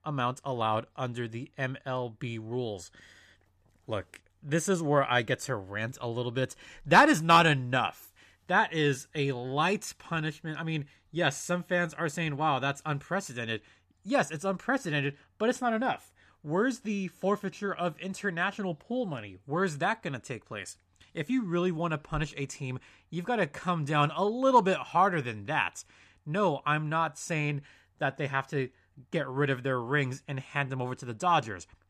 amount allowed under the MLB rules. Look, this is where I get to rant a little bit. That is not enough. That is a light punishment. I mean, yes, some fans are saying, wow, that's unprecedented. Yes, it's unprecedented, but it's not enough. Where's the forfeiture of international pool money? Where's that gonna take place? If you really wanna punish a team, you've gotta come down a little bit harder than that. No, I'm not saying that they have to get rid of their rings and hand them over to the Dodgers,